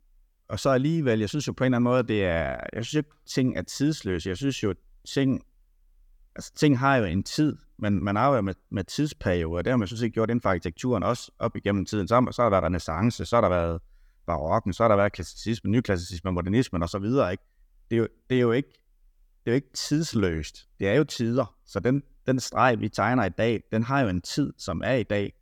og så alligevel, jeg synes jo på en eller anden måde, det er, jeg synes jo ikke, ting er tidsløse. Jeg synes jo, at ting, altså, ting har jo en tid, men man arbejder med, med tidsperioder. Det har man jeg synes ikke gjort inden for arkitekturen også op igennem tiden sammen. Så, så har der været renaissance, så har der været barokken, så har der været klassicisme, nyklassicisme, modernisme og så videre. Ikke? Det, er jo, det er jo ikke det er jo ikke tidsløst. Det er jo tider. Så den, den streg, vi tegner i dag, den har jo en tid, som er i dag.